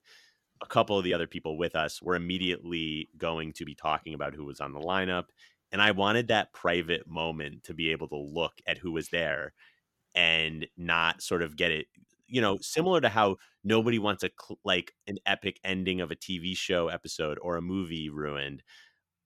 A couple of the other people with us were immediately going to be talking about who was on the lineup. And I wanted that private moment to be able to look at who was there and not sort of get it, you know, similar to how nobody wants a like an epic ending of a TV show episode or a movie ruined.